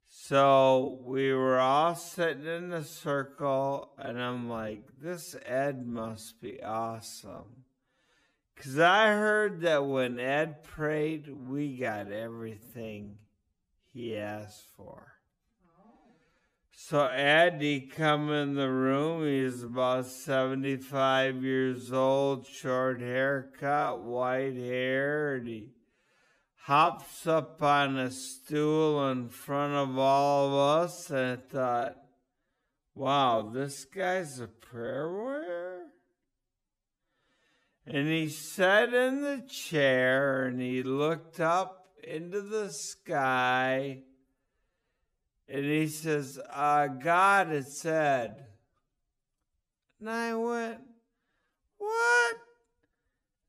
So we were all sitting in a circle, and I'm like, this Ed must be awesome. Because I heard that when Ed prayed, we got everything he asked for. Oh. So Ed, he come in the room. He was about 75 years old, short haircut, white hair. And he hops up on a stool in front of all of us. And I thought, wow, this guy's a prayer wearer? And he sat in the chair, and he looked up into the sky. And he says, uh, God, it's Ed. And I went, what?